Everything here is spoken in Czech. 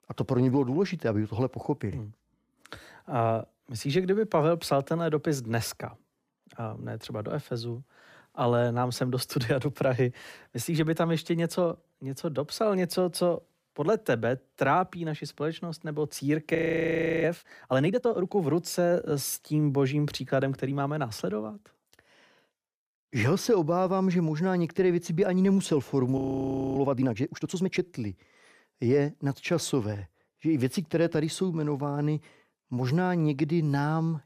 A to pro ně bylo důležité, aby tohle pochopili. Hmm. A myslíš, že kdyby Pavel psal tenhle dopis dneska? A ne třeba do Efezu, ale nám sem do studia do Prahy. Myslíš, že by tam ještě něco, něco dopsal, něco, co podle tebe trápí naši společnost nebo církev, ale nejde to ruku v ruce s tím božím příkladem, který máme následovat? Že se obávám, že možná některé věci by ani nemusel formulovat jinak, že už to, co jsme četli, je nadčasové, že i věci, které tady jsou jmenovány, možná někdy nám,